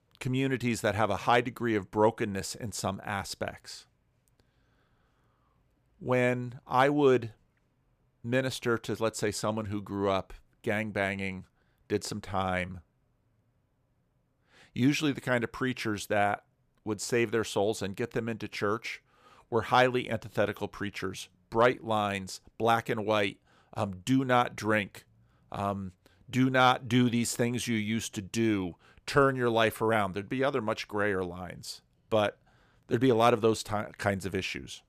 communities that have a high degree of brokenness in some aspects. When I would minister to, let's say, someone who grew up gangbanging, did some time, Usually, the kind of preachers that would save their souls and get them into church were highly antithetical preachers. Bright lines, black and white um, do not drink, um, do not do these things you used to do, turn your life around. There'd be other much grayer lines, but there'd be a lot of those t- kinds of issues.